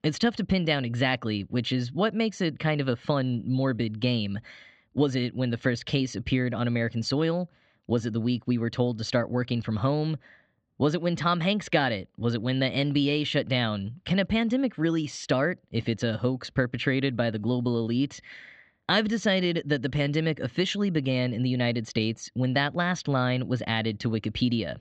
It's tough to pin down exactly, which is what makes it kind of a fun, morbid game. Was it when the first case appeared on American soil? Was it the week we were told to start working from home? Was it when Tom Hanks got it? Was it when the NBA shut down? Can a pandemic really start if it's a hoax perpetrated by the global elite? I've decided that the pandemic officially began in the United States when that last line was added to Wikipedia